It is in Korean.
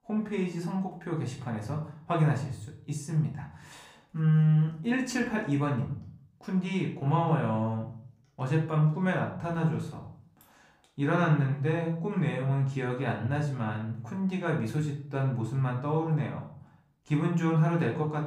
홈페이지 성곡표 게시판에서 확인하실 수 있습니다. 음, 1782번님 쿤디 고마워요 어젯밤 꿈에 나타나줘서 일어났는데 꿈 내용은 기억이 안 나지만 쿤디가 미소 짓던 모습만 떠오르네요. 기분 좋은 하루 될것